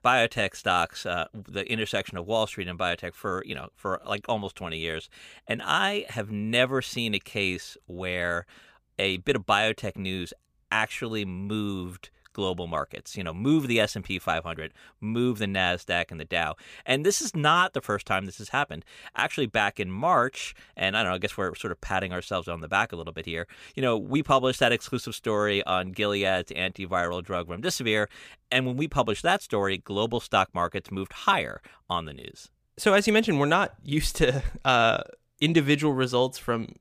biotech stocks, uh, the intersection of Wall Street and biotech for, you know, for like almost 20 years. And I have never seen a case where a bit of biotech news actually moved global markets you know move the s&p 500 move the nasdaq and the dow and this is not the first time this has happened actually back in march and i don't know i guess we're sort of patting ourselves on the back a little bit here you know we published that exclusive story on gilead's antiviral drug remdesivir and when we published that story global stock markets moved higher on the news so as you mentioned we're not used to uh, individual results from